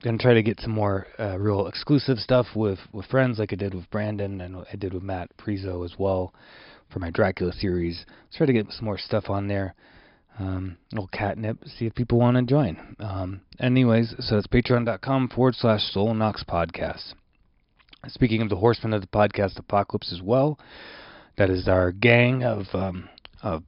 gonna try to get some more uh, real exclusive stuff with with friends like i did with brandon and i did with matt Prizo as well for my dracula series Let's try to get some more stuff on there um a little catnip see if people want to join um, anyways so that's patreon.com forward slash soul knocks podcast Speaking of the Horsemen of the Podcast Apocalypse as well, that is our gang of um, of